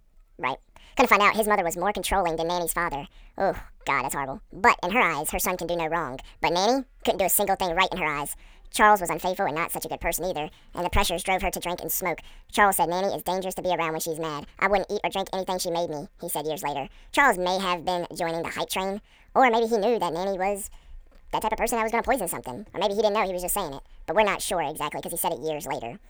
Right. Come to find out, his mother was more controlling than Nanny's father. Oh, God, that's horrible. But in her eyes, her son can do no wrong. But Nanny couldn't do a single thing right in her eyes. Charles was unfaithful and not such a good person either. And the pressures drove her to drink and smoke. Charles said Nanny is dangerous to be around when she's mad. I wouldn't eat or drink anything she made me, he said years later. Charles may have been joining the hype train. Or maybe he knew that Nanny was that type of person that was going to poison something. Or maybe he didn't know, he was just saying it. But we're not sure exactly because he said it years later.